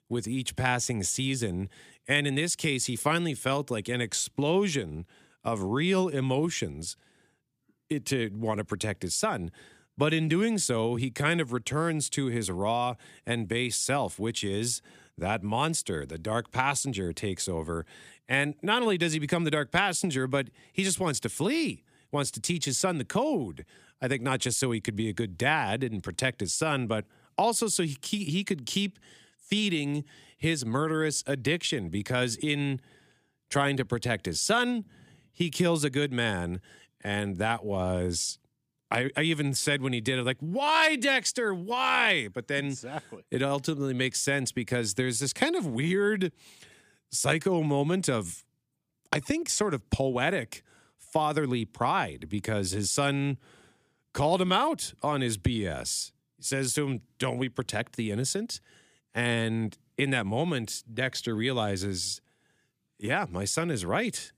with each passing season. And in this case, he finally felt like an explosion of real emotions to want to protect his son. But in doing so, he kind of returns to his raw and base self, which is that monster, the dark passenger, takes over. And not only does he become the dark passenger, but he just wants to flee wants to teach his son the code I think not just so he could be a good dad and protect his son but also so he ke- he could keep feeding his murderous addiction because in trying to protect his son he kills a good man and that was I, I even said when he did it like why Dexter why but then exactly. it ultimately makes sense because there's this kind of weird psycho moment of I think sort of poetic, Fatherly pride because his son called him out on his BS. He says to him, Don't we protect the innocent? And in that moment, Dexter realizes, Yeah, my son is right.